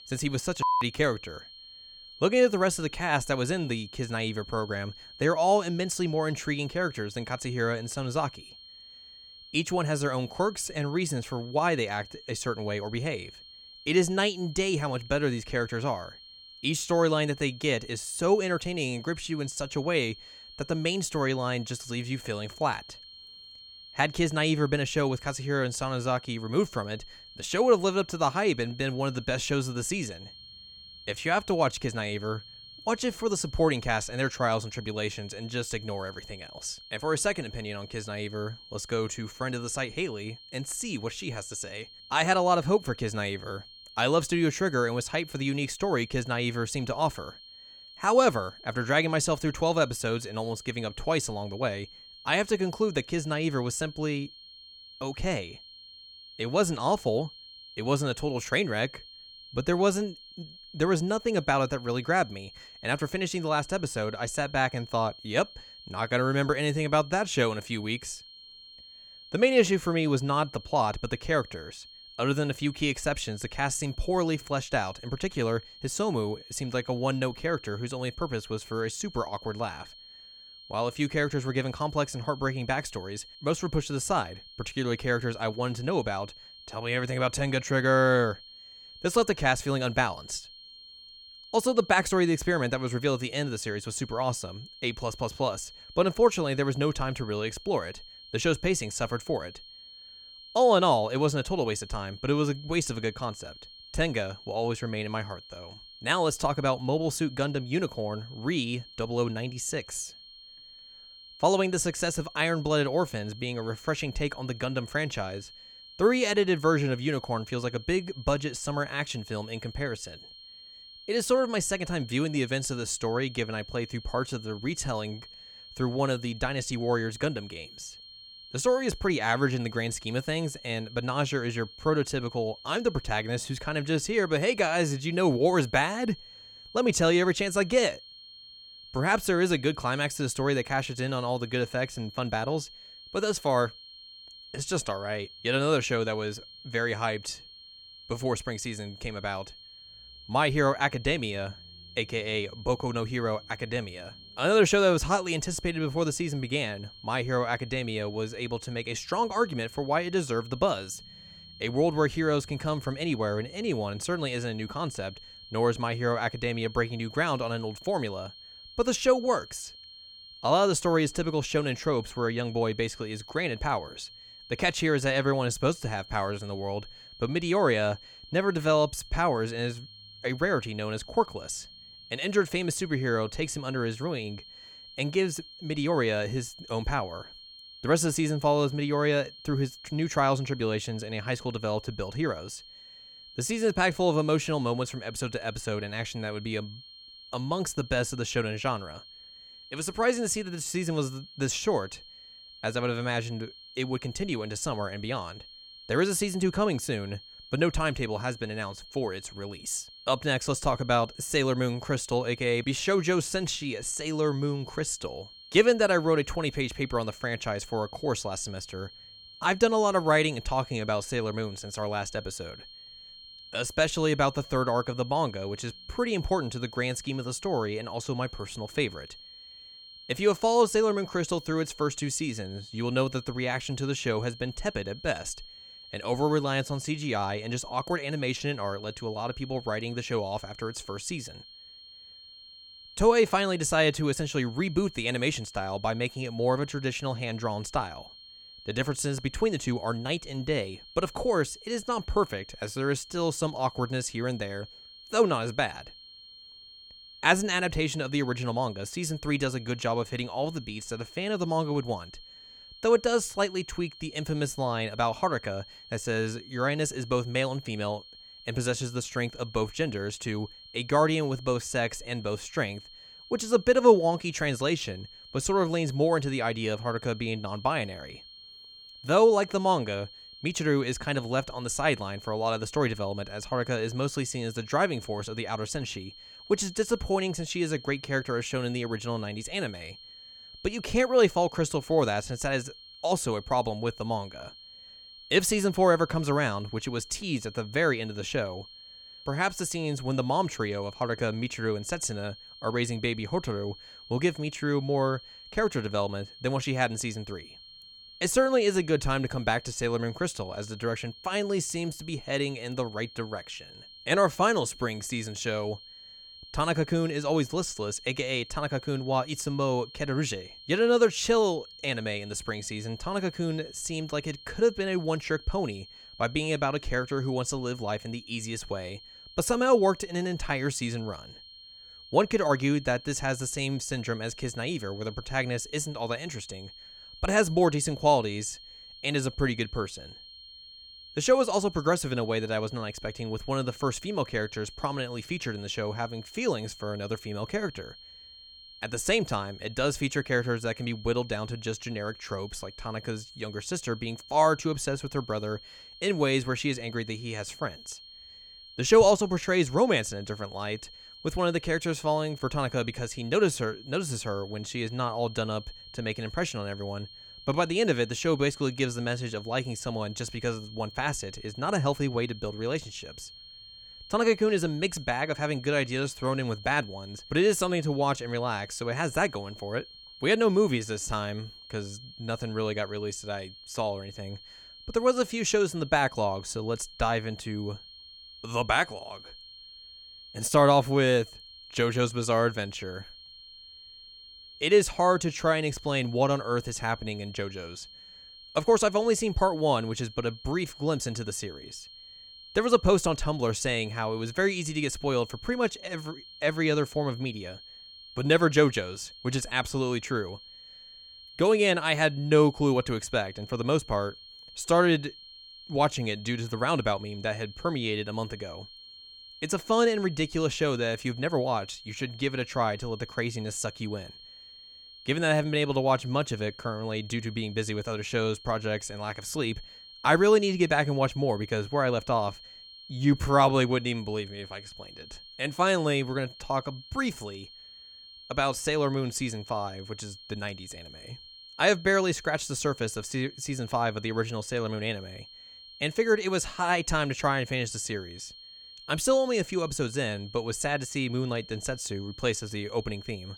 since he was such a shitty character looking at the rest of the cast that was in the kiznaiva program they are all immensely more intriguing characters than katsuhira and sonozaki each one has their own quirks and reasons for why they act a certain way or behave. It is night and day how much better these characters are. Each storyline that they get is so entertaining and grips you in such a way that the main storyline just leaves you feeling flat. Had Kiznaiver been a show with Kazuhiro and Sanazaki removed from it, the show would have lived up to the hype and been one of the best shows of the season. If you have to watch Kiznaiver... Watch it for the supporting cast and their trials and tribulations and just ignore everything else. And for a second opinion on Kiz Naiver, let's go to friend of the site Haley and see what she has to say. I had a lot of hope for Kiz Naiver. I love Studio Trigger and was hyped for the unique story Kiz Naiver seemed to offer. However, after dragging myself through 12 episodes and almost giving up twice along the way, I have to conclude that Kiz Naiver was simply okay. It wasn't awful, it wasn't a total train wreck, but there wasn't there was nothing about it that really grabbed me, and after finishing the last episode, I sat back and thought, yep, not gonna remember anything about that show in a few weeks. The main issue for me was not the plot, but the characters. Other than a few key exceptions, the cast seemed poorly fleshed out. In particular, Hisomu seemed like a one-note character whose only purpose was for a super awkward laugh. While a few characters were given complex and heartbreaking backstories, most were pushed to the side, particularly characters I wanted to know about. Tell me everything about Tenga Trigger! This left the cast feeling unbalanced. Also, the backstory of the experiment that was revealed at the end of the series was super awesome, A, but unfortunately, there was no time to really explore it. The show's pacing suffered for it. All in all, it wasn't a total waste of time, but it was a waste of a good concept. Tenga will always remain in my heart, though. Now let's talk about Mobile Suit Gundam Unicorn Re 0096. Following the success of Iron Blooded Orphans being a refreshing take on the Gundam franchise, the three edited version of Unicorn feels like a big budget summer action film in comparison. It is sort of my second time viewing the events of the story given I played through parts of the retelling through one of the Dynasty Warriors Gundam games. The story is pretty average in the grand scheme of things and Banagher is your prototypical I'm the protagonist who's kind of just here but hey guys, did you know war is bad? Let me tell you every chance I get. Perhaps there is a good climax to the story that cashes in on all the good effects and fun battles, but thus far it's just alright. Yet another show that was very hyped before spring season came about. My Hero Academia, A.K.A. Boko no Hero Academia, another show that was hotly anticipated before the season began. My Hero Academia was able to make a strong argument for why it deserved the buzz. A world where heroes can come from anywhere and anyone certainly isn't a new concept, nor is My Hero Academia breaking new ground on an old formula. But the show works. A lot of the story is typical in tropes, where a young boy basically is granted powers. The catch here is that everyone is supposed to have powers in the world, but Midoriya never develops powers and is a rarity known as Quirkless. An injured, famous superhero takes him under his wing and gives Meteoria his own power. The rest of the season follows Meteoria through his t- new trials and tribulations in a high school developed to build heroes. The season is packed full of emotional moments from episode to episode and action that would be a- amongst the best of the Shodan genre. It was surprising to see that the season was th- this short, as I would have imagined it would continue into summer and beyond. There is a season two coming soon, but no timetable has been announced for its release. Up next, let's talk about Sailor Moon Crystal, aka Bishoujo Senshi Sailor Moon Crystal. Given that I wrote a 20 page paper on the franchise for a course last semester, I've done a lot of writing and talking about Sailor Moon since our last episode. Especially about the third arc of the manga, which is pretty important to the grand scheme of the story and also my personal favorite. If you have followed Sailor Moon Crystal through its first two seasons, you will know that the reaction to the show has been tepid at best. An over reliance on CGI and just awkward animation and art led to a lot of people writing the show off after its first season. Toei finally decided to essentially reboot the animation style by making it more of a traditional hand drawn style. The differences between the two are night and day, but of course, it is not perfect as there is still some awkwardness here and there, though not as bad. As an adaptation of the original manga, season 3 does a good job of hitting all of the beats that a fan of the manga would want though it does slightly tweak the infamous line about Haruka that says Uranus is both male and female and possesses the strength of both genders to a guardian with both sex and both strength which is a bit of a wonky translation but sort of leans more into the idea of Haruka being non-binary though like the manga Michiru is kind of left on the sideline for a lot of the story development as Haruka is mostly seen as the driving force of the Outer Senshi which is disappointing since she is a great character as shown in the original 90s anime but you can't really fall crystal for that since that is also a problem with the manga if season 4 ever comes around which it was teased at the very end of the show perhaps the scenes when the mom trio of Haruka, Michiru and Setsuna are raising baby Hotaru will give Michiru more character development than what she had in season 3 it certainly is a good time to come back to Sailor Moon Crystal as the direction finally seems to be heading in the right direction and our final spring season show Tanaka Kun is always listless, aka Tanaka Kun wa Itsumo Keteruji. Yet another chill anime in the spring season, Tanaka Kun seemed like it could have been a one-strick pony by being about a character who wants to live life in the easiest way, but somehow worked in an entire season run. One could argue that this has the same syndrome as Kiss Naiver, where the protagonist isn't all that interesting, but has more decent qualities and is a pretty good person. The show is also progressive in a way that I was not expecting, with one of the first female characters prominently featured in the show having feelings for another female character. At the same time, it does feature characters that can be whittled down to just generic tropes, like Tanaka's younger sister being far too obsessed with her brother in ways where she is angry that he has friends. The show also portrays romance in a different light, with one of the characters falling for Tanaka because he her, notices her when she is not all done up to make an impression on everyone but by the end of it the show basically gives the message of liking someone just because of one facet is not a healthy way to build relationships tanaka kun is a mixed bag of having good ideas thrown in with bad ones but it is something to watch and relax so it has that going for it we had no movies this time because nothing really got released that i saw or anything but there was a few shows in the backlog so let's dive into the backlog and start off with jojo's bizarre adventure it is hard to try and explain what on earth is happening in JoJo's. Of course, I've only seen part one, which is but a brief glimpse into the series. There was a post on Tumblr saying how it was very easy to get spoiled for pretty much every, every other form of media, but never JoJo's, which is absolutely true. Going in, I had no clue what to expect, and for the most part, started watching it due to the roundabout meme that had permeated a month ago. It's a fun and ridiculous show that if you've never watched, you should give it a try to let the craziness suck you in. Given that I haven't been able to watch much of it currently due to being busy with other shows, projects, and lack of sleep, I really need to get back and watch more because where I left off, you probably wouldn't even believe me if I explained it. And finally, we're going to talk briefly about Sailor Moon Season 5, which is the 90s anime. I have barely scratched the surface of Season 5 of the original Sailor Moon anime and figured it was high time to try and finish the series. I'm still only a few episodes in, but was sad to see Moonlight Densetsu replaced as the opening theme